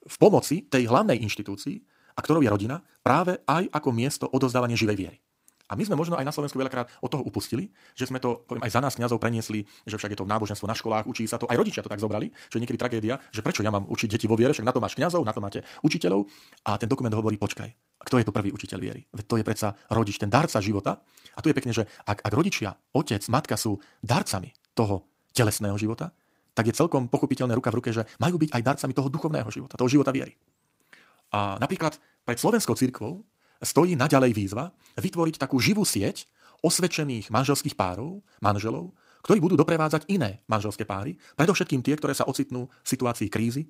v pomoci tej hlavnej inštitúcii, a ktorou je rodina, práve aj ako miesto odozdávania živej viery. A my sme možno aj na Slovensku veľakrát od toho upustili, že sme to poviem, aj za nás kňazov preniesli, že však je to v náboženstvo, na školách, učí sa to. Aj rodičia to tak zobrali, čo je niekedy tragédia, že prečo ja mám učiť deti vo viere, však na to máš kňazov, na to máte učiteľov. A ten dokument hovorí, počkaj, kto je to prvý učiteľ viery? Veď to je predsa rodič, ten darca života. A tu je pekne, že ak, ak rodičia, otec, matka sú darcami, toho telesného života, tak je celkom pochopiteľné ruka v ruke, že majú byť aj darcami toho duchovného života, toho života viery. A napríklad pred slovenskou církvou stojí naďalej výzva vytvoriť takú živú sieť osvedčených manželských párov, manželov, ktorí budú doprevádzať iné manželské páry, Predovšetkým tie, ktoré sa ocitnú v situácii krízy